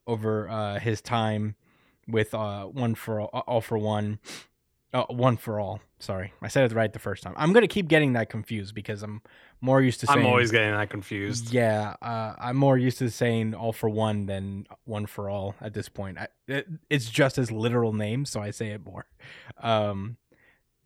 over uh, his time with uh, one for all, all for one, oh, one for all. Sorry, I said it right the first time. I'm gonna keep getting that confused because I'm more used to. I'm saying... I'm always getting that confused. Yeah, uh, I'm more used to saying all for one than one for all at this point. I, it, it's just his literal name, so I say it more. Um,